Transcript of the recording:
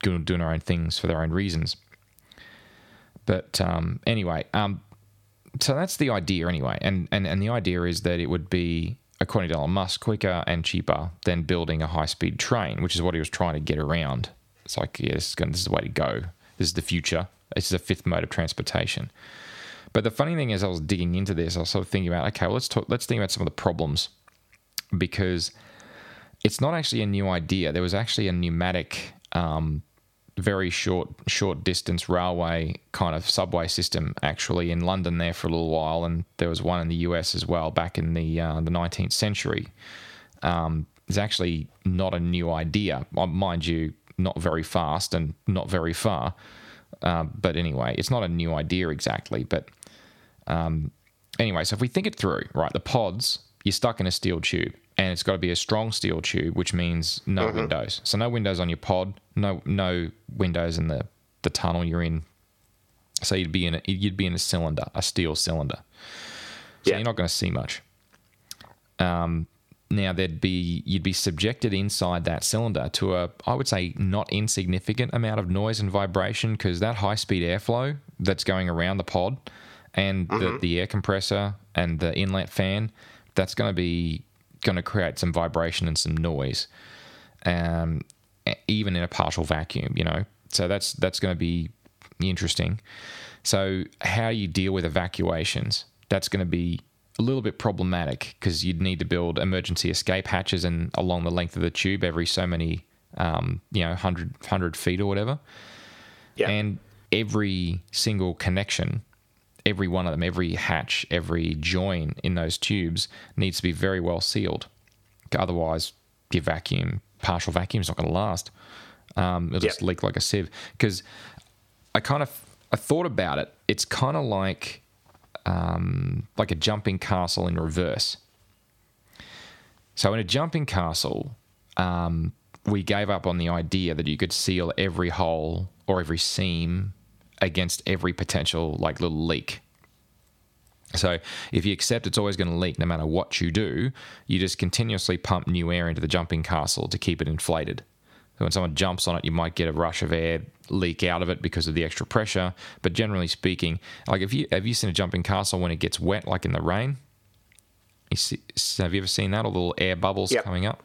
doing their own things for their own reasons. But um, anyway, um, so that's the idea anyway, and and and the idea is that it would be. According to Elon Musk, quicker and cheaper than building a high speed train, which is what he was trying to get around. It's like, yeah, this is is the way to go. This is the future. This is a fifth mode of transportation. But the funny thing is, I was digging into this, I was sort of thinking about, okay, let's talk, let's think about some of the problems because it's not actually a new idea. There was actually a pneumatic. very short, short distance railway kind of subway system. Actually, in London, there for a little while, and there was one in the U.S. as well back in the uh, the 19th century. Um, it's actually not a new idea, mind you, not very fast and not very far. Uh, but anyway, it's not a new idea exactly. But um, anyway, so if we think it through, right, the pods you're stuck in a steel tube, and it's got to be a strong steel tube, which means no uh-huh. windows. So no windows on your pod. No, no windows in the the tunnel you're in so you'd be in a, you'd be in a cylinder a steel cylinder so yep. you're not going to see much um, now there'd be you'd be subjected inside that cylinder to a i would say not insignificant amount of noise and vibration cuz that high speed airflow that's going around the pod and mm-hmm. the the air compressor and the inlet fan that's going to be going to create some vibration and some noise um even in a partial vacuum, you know so that's that's going to be interesting. So how you deal with evacuations that's going to be a little bit problematic because you'd need to build emergency escape hatches and along the length of the tube, every so many um, you know 100, 100 feet or whatever yeah. and every single connection, every one of them, every hatch, every join in those tubes, needs to be very well sealed. otherwise your vacuum, partial vacuum is not going to last um, it'll yep. just leak like a sieve because i kind of i thought about it it's kind of like um, like a jumping castle in reverse so in a jumping castle um, we gave up on the idea that you could seal every hole or every seam against every potential like little leak so, if you accept it's always going to leak no matter what you do, you just continuously pump new air into the jumping castle to keep it inflated. So, when someone jumps on it, you might get a rush of air leak out of it because of the extra pressure. But generally speaking, like if you have you seen a jumping castle when it gets wet, like in the rain? You see, have you ever seen that? All the little air bubbles yep. coming up?